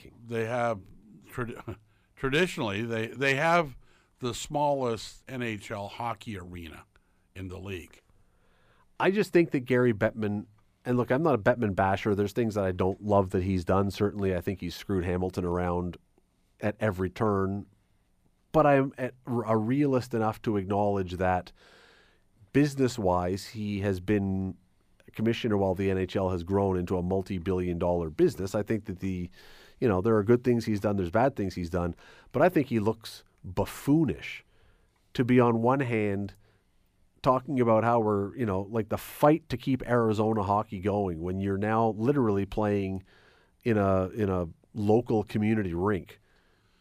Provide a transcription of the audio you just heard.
they have tra- traditionally, they, they have the smallest nhl hockey arena in the league. i just think that gary bettman, and look, i'm not a bettman basher. there's things that i don't love that he's done. certainly, i think he's screwed hamilton around at every turn but i'm a realist enough to acknowledge that business-wise he has been commissioner while the nhl has grown into a multi-billion dollar business i think that the you know there are good things he's done there's bad things he's done but i think he looks buffoonish to be on one hand talking about how we're you know like the fight to keep arizona hockey going when you're now literally playing in a in a local community rink